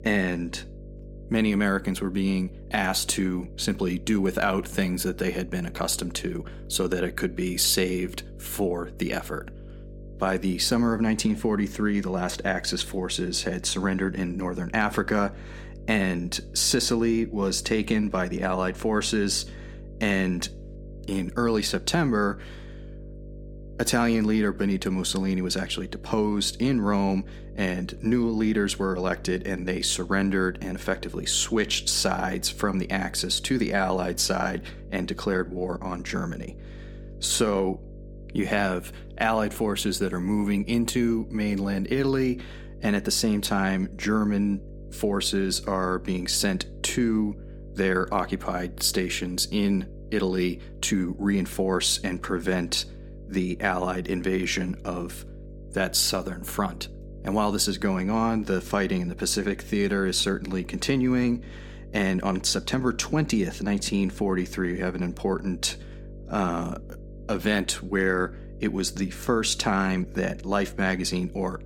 and many Americans were being asked to simply do without things that they had been accustomed to so that it could be saved for the effort by the summer of 1943 the last axis forces had surrendered in northern africa and sicily was taken by the allied forces and in early september italian leader benito mussolini was actually deposed in rome and new leaders were elected and they surrendered and effectively switched sides from the axis to the allied side and declared war on germany so you have Allied forces that are moving into mainland Italy, and at the same time, German forces are being sent to their occupied stations in Italy to reinforce and prevent the Allied invasion of that southern front. And while this is going on, the fighting in the Pacific theater is certainly continuing. And on September 20th, 1943, we have an important. Uh, Event where it was the first time that Life magazine or